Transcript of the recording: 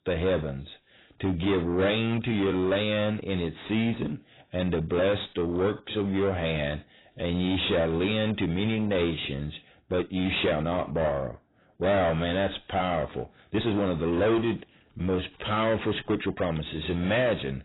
the heavens, to give rain to your land in its season and to bless the works of your hand, and ye shall lend to many nations, but you shall not borrow. Wow, man, that's powerful. This is one of the loaded, most powerful scriptural promises. Imagine